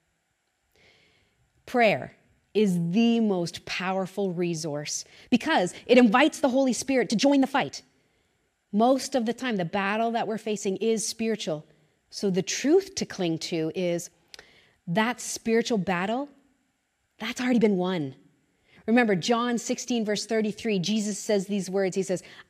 Prayer is the most powerful resource because it invites the Holy Spirit to join the fight. Most of the time, the battle that we're facing is spiritual. So the truth to cling to is that spiritual battle that's already been won remember john 16 verse 33 jesus says these words he says